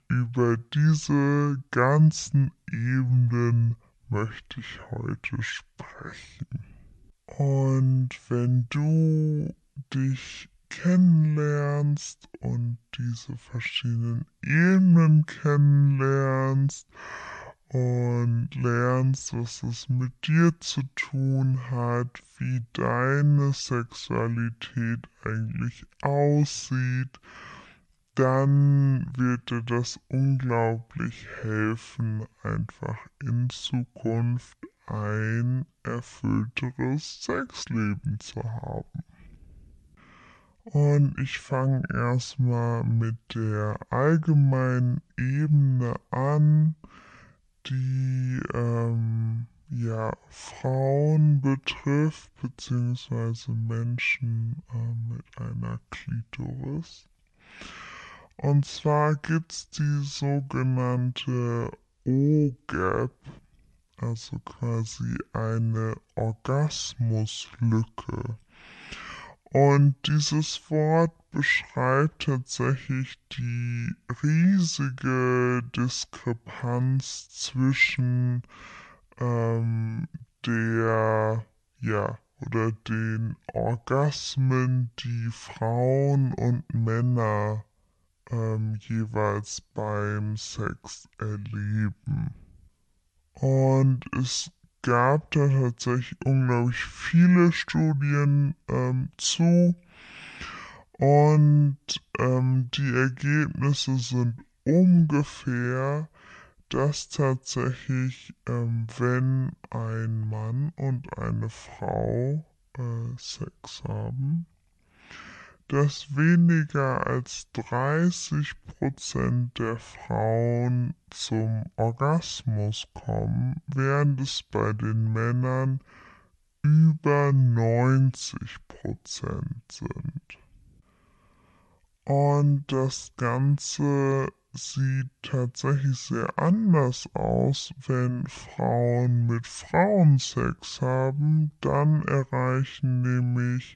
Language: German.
über diese ganzen Ebenen möchte ich heute sprechen. Und wenn du dich kennenlernst und diese verschiedenen Ebenen kennenlernst und lernst, dass es mit dir zu tun hat, wie deine Sexualität eigentlich aussieht, dann wird dir das unglaublich helfen, einfach in Zukunft ein erfüllteres Sexleben zu haben. Und ich fange erstmal mit der allgemeinen Ebene an, die ähm, ja, Frauen betrifft, beziehungsweise Menschen äh, mit einer Klitoris. Und zwar gibt es die sogenannte O-Gap, also quasi eine Orgasmuslücke. Und dieses Wort beschreibt tatsächlich die riesige Diskrepanz zwischen ähm, der, ja, oder den Orgasmen, die Frauen und Männer ähm, jeweils beim Sex erleben. Und es gab da tatsächlich unglaublich viele Studien ähm, zu. Und ähm, die Ergebnisse sind ungefähr, dass tatsächlich, ähm, wenn ein Mann und eine Frau äh, Sex haben, dass weniger als 30 Prozent der Frauen zum Orgasmus kommen, während es bei den Männern über 90 Prozent sind. Und das Ganze sieht tatsächlich sehr anders aus, wenn Frauen mit Frauen Sex haben. Dann erreichen nämlich